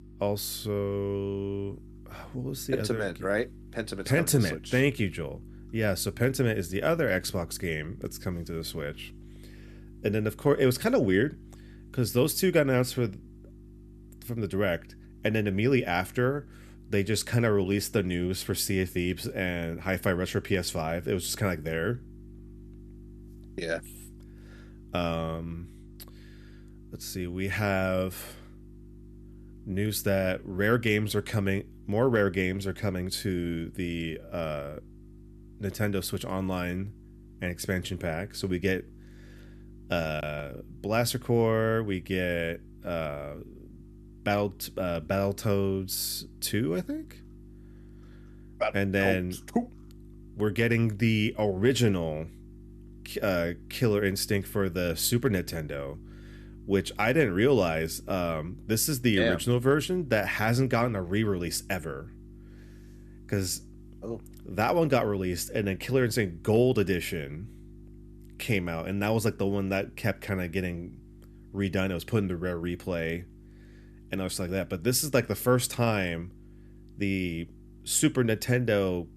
also what was the Pentiment, other? Right? Pentiment, right? Pentiment. Pentiment. Thank Switch. you, Joel. Yeah. So Pentiment is the other Xbox game that's coming to the Switch. And then of course it was kind of weird because those two got announced for, from the direct, and then immediately after they just kind of released the news for Sea of Thieves and Hi-Fi Retro PS5. It was just kind of like there. Yeah. Um. Let's see. We have. News that rare games are coming, more rare games are coming to the uh Nintendo Switch Online and expansion pack. So we get uh Blaster Core, we get uh Battle uh, Toads 2, I think, Battle and then Toads. we're getting the original uh, Killer Instinct for the Super Nintendo which i didn't realize um, this is the Damn. original version that hasn't gotten a re-release ever because oh. that one got released and then killer instinct gold edition came out and that was like the one that kept kind of getting redone it was put into rare replay and i was like that but this is like the first time the super nintendo